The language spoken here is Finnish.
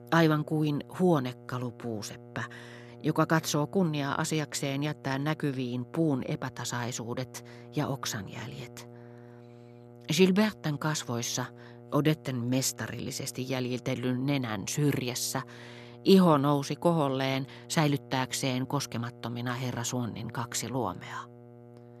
aivan kuin huonekalupuuseppä, joka katsoo kunniaa asiakseen jättää näkyviin puun epätasaisuudet ja oksanjäljet. Gilbertin kasvoissa, odetten mestarillisesti jäljitellyn nenän syrjässä, iho nousi koholleen säilyttääkseen koskemattomina herra Suonnin kaksi luomea.